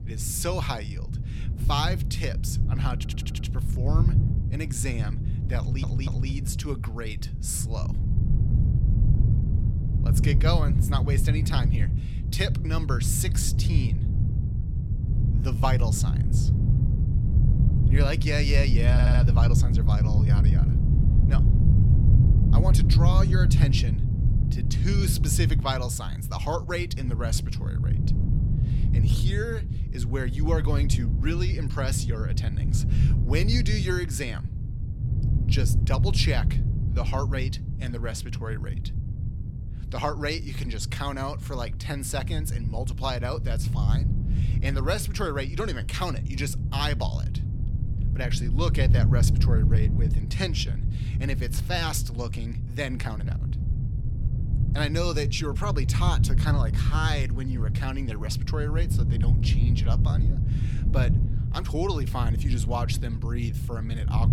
It is so high yield. Five tips on how to perform an exam that leads to a great slow. Let's get going. Let's not waste any time here. Tip number 16. The vital signs. And you're like, yeah, yeah, yeah, the vital signs are vital, yada yada. No. I want to draw your attention to two specific vital signs, the heart rate and the respiratory rate. And here is where you are going to really impress your attendings. When you do your exam, just double check the heart rate and the respiratory rate. The heart rate, you can just count out for like 10 seconds and multiply it out, that's fine. And the respiratory rate, you don't even count it, you just eyeball it, but actually look at that respiratory rate with intention. And if it's fast looking, then count it out. And I know that you were probably taught to kind of like hide when you were counting their respiratory rate so that they don't change it up on you. But I'm totally fine if you just watch them breathe for a minute